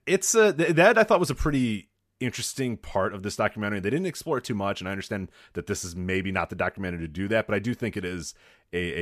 it's a, that I thought was a pretty, interesting part of this documentary. They didn't explore it too much. And I understand that this is maybe not the documentary to do that, but I do think it is a, a